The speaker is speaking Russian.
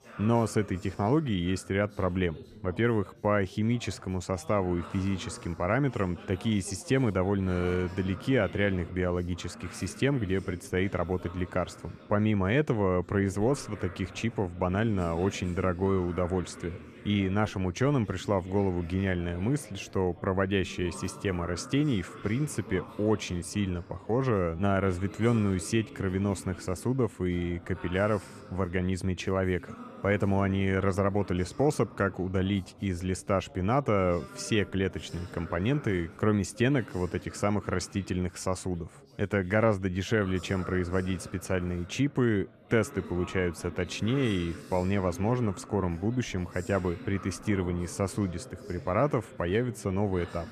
Но с этой технологией есть ряд проблем. Во-первых, по химическому составу и физическим параметрам такие системы довольно далеки от реальных биологических систем, где предстоит работать лекарством. Помимо этого, производство таких чипов банально очень дорогое удовольствие. И нашим ученым пришла в голову гениальная мысль, что проводящая система растений в принципе очень сильно похожа на разветвленную сеть кровеносных сосудов и капилляров в организме человека. Поэтому они разработали способ, как удалить из листа шпината все клеточные компоненты, кроме стенок вот этих самых растительных сосудов. Это гораздо дешевле, чем производить специальные чипы. Тесты получаются точнее и вполне возможно в скором будущем хотя бы при тестировании сосудистых препаратов появится новый этап.